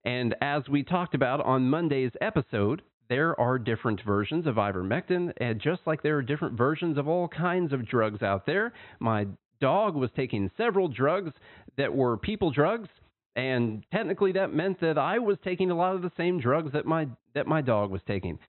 And as we talked about on Monday's episode, there are different versions of ivermectin. And just like there are different versions of all kinds of drugs out there, my dog was taking several drugs that were people drugs. And technically, that meant that I was taking a lot of the same drugs that my, that my dog was taking.